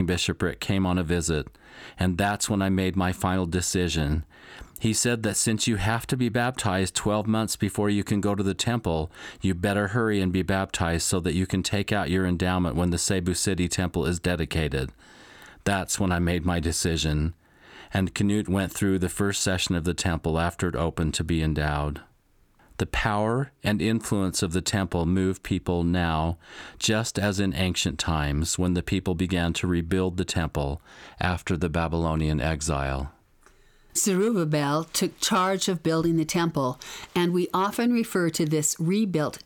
bishopric came on a visit, and that's when I made my final decision. He said that since you have to be baptized 12 months before you can go to the temple, you better hurry and be baptized so that you can take out your endowment when the Cebu City Temple is dedicated. That's when I made my decision. And Knut went through the first session of the temple after it opened to be endowed. The power and influence of the temple moved people now just as in ancient times when the people began to rebuild the temple after the Babylonian exile. Zerubbabel took charge of building the temple, and we often refer to this rebuilt